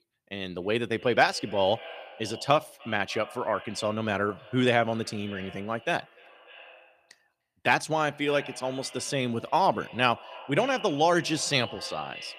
and the way that they play basketball is a tough matchup for arkansas no matter who they have on the team or anything like that that's why i feel like it's almost the same with auburn now we don't have the largest sample size